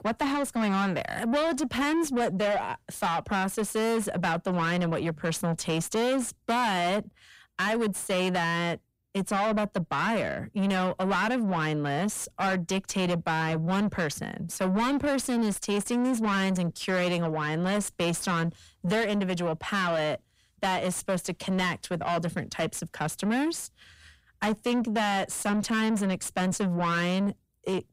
what the hell's going on there? Well, it depends what their thought process is about the wine and what your personal taste is. But I would say that. It's all about the buyer. You know, a lot of wine lists are dictated by one person. So one person is tasting these wines and curating a wine list based on their individual palate that is supposed to connect with all different types of customers. I think that sometimes an expensive wine, it